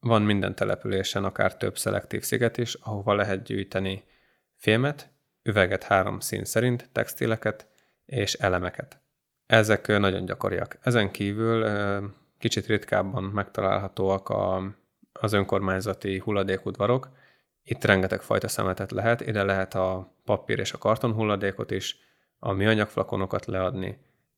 van minden településen akár több szelektív sziget is, ahova lehet gyűjteni fémet, üveget három szín szerint, textileket és elemeket. Ezek nagyon gyakoriak. Ezen kívül kicsit ritkábban megtalálhatóak az önkormányzati hulladékudvarok. Itt rengeteg fajta szemetet lehet, ide lehet a papír és a karton hulladékot is, a mi anyagflakonokat leadni,